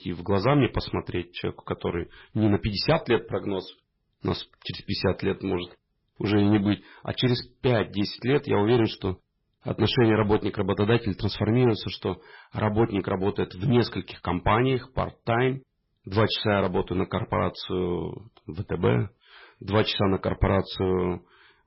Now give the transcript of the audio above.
и в глаза мне посмотреть, человеку, который не на 50 лет прогноз, нас через 50 лет может уже и не быть, а через 5-10 лет я уверен, что Отношение работник-работодатель трансформируется, что работник работает в нескольких компаниях, парт-тайм. Два часа я работаю на корпорацию ВТБ, два часа на корпорацию,